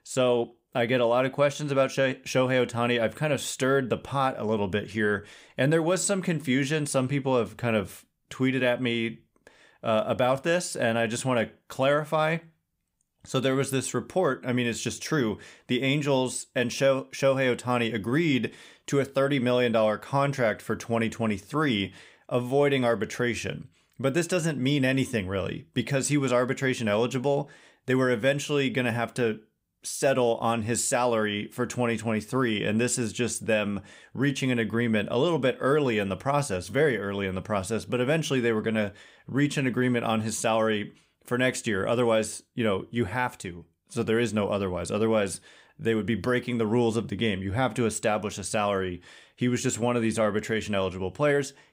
So, I get a lot of questions about Shohei Otani. I've kind of stirred the pot a little bit here. And there was some confusion. Some people have kind of tweeted at me uh, about this. And I just want to clarify. So there was this report. I mean, it's just true. The Angels and Shohei Otani agreed to a $30 million contract for 2023, avoiding arbitration. But this doesn't mean anything, really. Because he was arbitration eligible, they were eventually going to have to. Settle on his salary for 2023. And this is just them reaching an agreement a little bit early in the process, very early in the process. But eventually they were going to reach an agreement on his salary for next year. Otherwise, you know, you have to. So there is no otherwise. Otherwise they would be breaking the rules of the game. You have to establish a salary. He was just one of these arbitration eligible players.